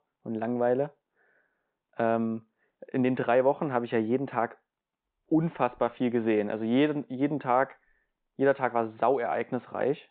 und langweile. Ähm, in den drei Wochen habe ich ja jeden Tag unfassbar viel gesehen. Also, jeden, jeden Tag, jeder Tag war sauereignisreich.